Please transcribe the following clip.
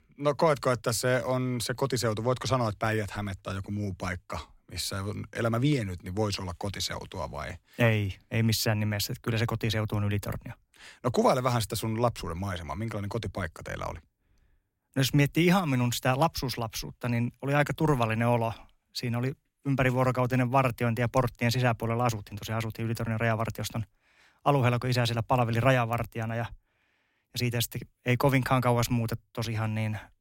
No koetko, että se on se kotiseutu? Voitko sanoa, että päijät hämettä joku muu paikka? missä elämä vienyt, niin voisi olla kotiseutua vai? Ei, ei missään nimessä. Kyllä se kotiseutu on ylitornio. No kuvaile vähän sitä sun lapsuuden maisemaa. Minkälainen kotipaikka teillä oli? No jos miettii ihan minun sitä lapsuuslapsuutta, niin oli aika turvallinen olo. Siinä oli ympärivuorokautinen vartiointi ja porttien sisäpuolella asuttiin. Tosiaan asuttiin ylitornion rajavartiosta alueella, kun isä siellä palveli rajavartijana ja, ja siitä sitten ei kovinkaan kauas muutettu tosiaan, niin